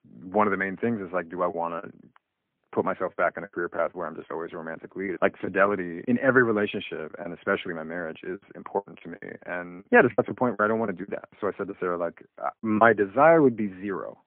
one of the main things is like do i want to put myself back in a career path where i'm just always a romantic lead like fidelity in every relationship and especially my marriage is important to me and yeah it just got to a point where i don't want to do that so i said to sarah like my desire would be zero